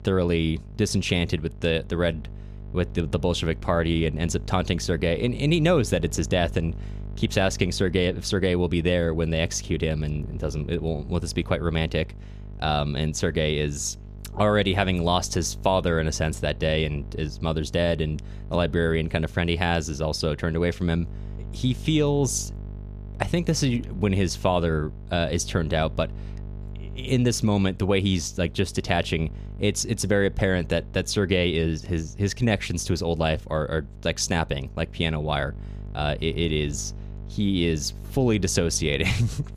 thoroughly disenchanted with the the Red, with the the Bolshevik Party, and ends up taunting Sergey. And and he knows that it's his death. and Keeps asking Sergey if Sergey will be there when they execute him and doesn't, it won't, will this be quite romantic? Um, and Sergey is already having lost his father in a sense that day and his mother's dead and the librarian kind of friend he has is also turned away from him. He feels, I think this is when his father uh, is turned out, but in this moment, the way he's like just detaching, it's it's very apparent that, that Sergey is, his, his connections to his old life are, are like snapping like piano wire. Uh, it, it is, he is fully dissociating